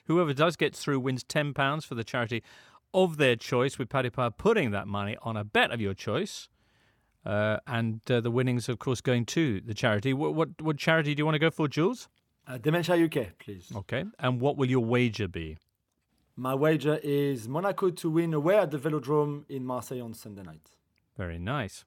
whoever does get through wins £10 for the charity of their choice, with Paddy Power putting that money on a bet of your choice. Uh, and uh, the winnings, of course, going to the charity. What what, what charity do you want to go for, Jules? Uh, Dementia UK, please. Okay. And what will your wager be? My wager is Monaco to win away at the Velodrome in Marseille on Sunday night. Very nice.